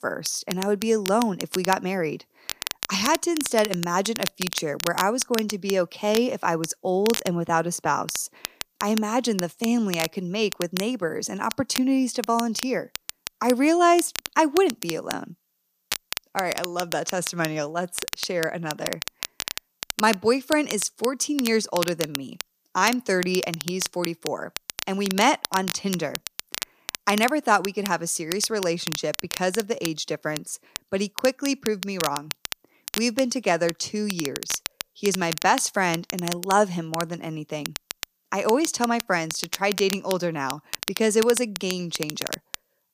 and I would be alone if we got married. I had to instead imagine a future where I was going to be okay if I was old and without a spouse. I imagined the family I could make with neighbors and opportunities to volunteer. I realized I wouldn't be alone. All right, I love that testimonial. Let's share another. My boyfriend is 14 years older than me. I'm 30 and he's 44, and we met on Tinder. I never thought we could have a serious relationship because of the age difference, but he quickly proved me wrong. We've been together two years. He is my best friend, and I love him more than anything. I always tell my friends to try dating older now because it was a game changer.